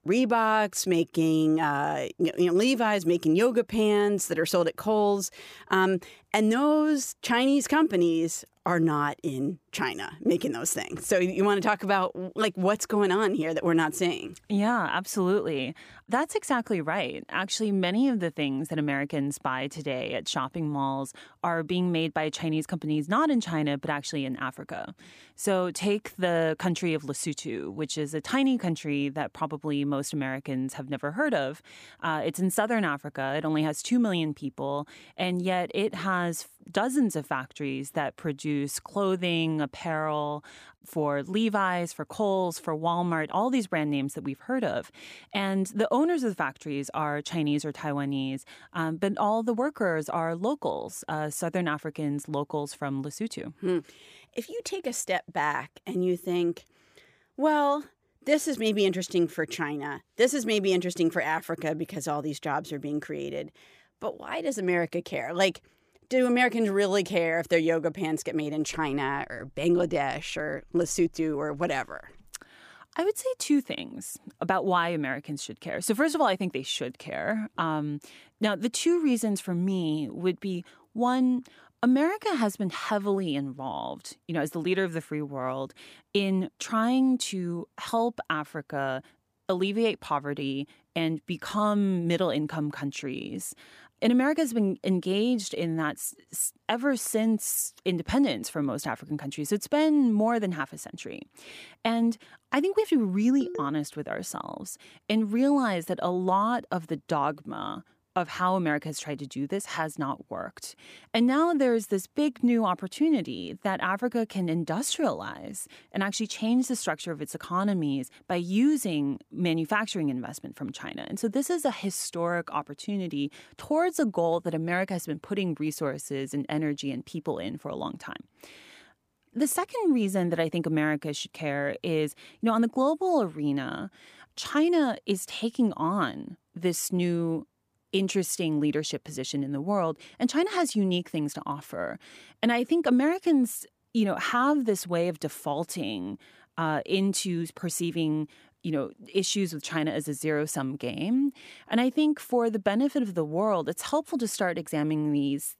Reeboks, making uh, you know, Levi's, making yoga pants that are sold at Kohl's. Um, and those Chinese companies are not in China making those things. So you want to talk about like what's going on here that we're not seeing? Yeah, absolutely. That's exactly right. Actually, many of the things that Americans buy today at shopping malls are being made by Chinese companies not in China but actually in Africa. So take the country of Lesotho, which is a tiny country that probably most Americans have never heard of. Uh, it's in southern Africa. It only has two million people, and yet it has has dozens of factories that produce clothing, apparel for Levi's, for Kohl's, for Walmart, all these brand names that we've heard of. And the owners of the factories are Chinese or Taiwanese, um, but all the workers are locals, uh, Southern Africans, locals from Lesotho. Hmm. If you take a step back and you think, well, this is maybe interesting for China, this is maybe interesting for Africa because all these jobs are being created, but why does America care? Like. Do Americans really care if their yoga pants get made in China or Bangladesh or Lesotho or whatever? I would say two things about why Americans should care. So, first of all, I think they should care. Um, Now, the two reasons for me would be one, America has been heavily involved, you know, as the leader of the free world, in trying to help Africa alleviate poverty and become middle income countries and america has been engaged in that ever since independence for most african countries so it's been more than half a century and i think we have to be really honest with ourselves and realize that a lot of the dogma of how America has tried to do this has not worked. And now there is this big new opportunity that Africa can industrialize and actually change the structure of its economies by using manufacturing investment from China. And so this is a historic opportunity towards a goal that America has been putting resources and energy and people in for a long time. The second reason that I think America should care is, you know, on the global arena, China is taking on this new interesting leadership position in the world and china has unique things to offer and i think americans you know have this way of defaulting uh, into perceiving you know, issues with China as a zero sum game. And I think for the benefit of the world, it's helpful to start examining these,